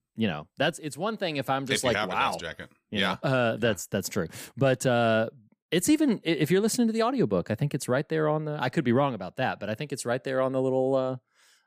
you know that's it's one thing if i'm just if like wow a dust jacket. yeah know? uh that's that's true but uh it's even if you're listening to the audiobook i think it's right there on the i could be wrong about that but i think it's right there on the little uh